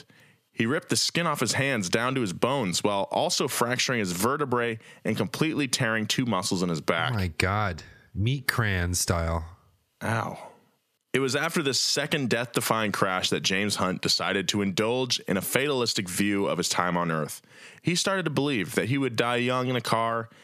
He ripped the skin off his hands down to his bones while also fracturing his vertebrae and completely tearing two muscles in his back. Oh my God, Meat Cran style. Ow it was after this second death-defying crash that james hunt decided to indulge in a fatalistic view of his time on earth he started to believe that he would die young in a car